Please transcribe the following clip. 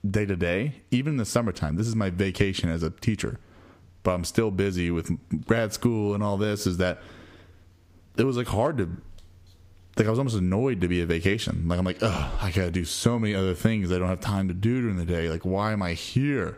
day to day even in the summertime this is my vacation as a teacher but i'm still busy with grad school and all this is that it was like hard to like i was almost annoyed to be a vacation like i'm like oh i got to do so many other things i don't have time to do during the day like why am i here